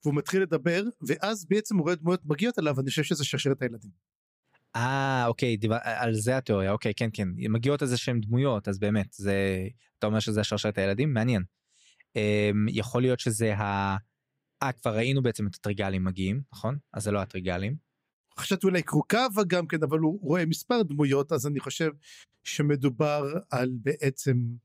הוא מתחיל לדבר ואז בעצם הוא רואה דמויות מגיעות אליו אני חושב שזה שרשרת הילדים. אה אוקיי דיבר על זה התיאוריה אוקיי כן כן מגיעות איזה שהם דמויות אז באמת זה אתה אומר שזה שרשרת הילדים מעניין. אממ, יכול להיות שזה ה... אה כבר ראינו בעצם את הטריגלים מגיעים נכון אז זה לא הטריגלים. חשבתי אולי קרוקה וגם כן אבל הוא רואה מספר דמויות אז אני חושב שמדובר על בעצם